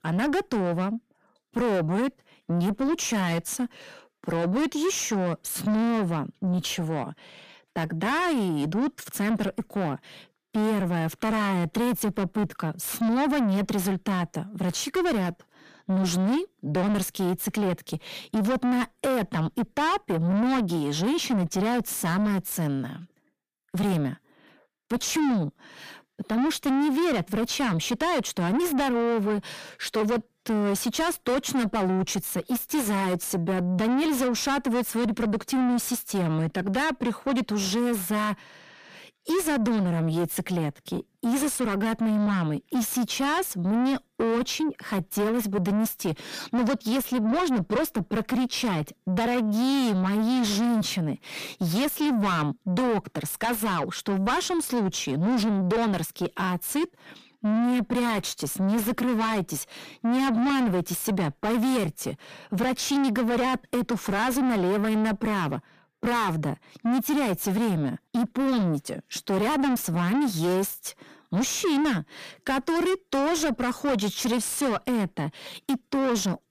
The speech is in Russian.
Она готова, пробует, не получается, пробует еще, снова ничего. Тогда и идут в центр ЭКО. Первая, вторая, третья попытка. Снова нет результата. Врачи говорят, нужны донорские яйцеклетки. И вот на этом этапе многие женщины теряют самое ценное. Время. Почему? Потому что не верят врачам, считают, что они здоровы, что вот сейчас точно получится, истязают себя, да нельзя ушатывают свою репродуктивную систему. И тогда приходит уже за и за донором яйцеклетки, и за суррогатной мамы. И сейчас мне очень хотелось бы донести. Но вот если можно просто прокричать, дорогие мои женщины, если вам доктор сказал, что в вашем случае нужен донорский ацид, не прячьтесь, не закрывайтесь, не обманывайте себя. Поверьте, врачи не говорят эту фразу налево и направо. Правда, не теряйте время и помните, что рядом с вами есть мужчина, который тоже проходит через все это и тоже